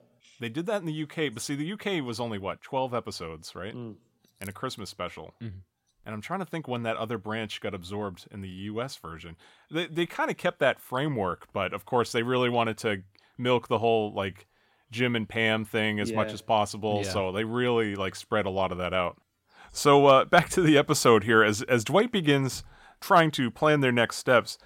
They did that in the UK, but see, the UK was only, what, 12 episodes, right? Mm. And a Christmas special. Mm-hmm. And I'm trying to think when that other branch got absorbed in the US version. They, they kind of kept that framework, but, of course, they really wanted to milk the whole like Jim and Pam thing as yeah. much as possible yeah. so they really like spread a lot of that out. So uh back to the episode here as as Dwight begins trying to plan their next steps,